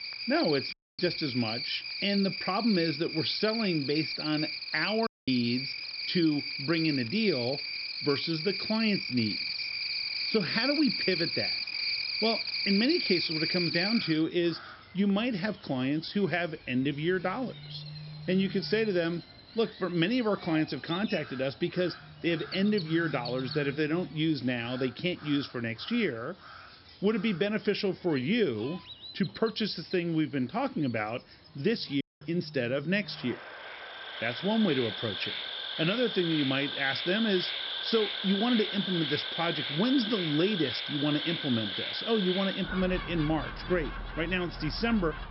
no, it's just as much. And the problem is that we're selling based on our needs to bring in a deal versus the client's needs. So, how do we pivot that? Well, in many cases, what it comes down to is you might have clients who have end of year dollars, and you could say to them, Look, for many of our clients have contacted us because they have end of year dollars that if they don't use now, they can't use for next year. Would it be beneficial for you to purchase the thing we've been talking about this year instead of next year? That's one way to approach it. Another thing you might ask them is so you wanted to implement this project. When's the latest you want to implement this? Oh, you want to implement it in March. Great. Right now it's December.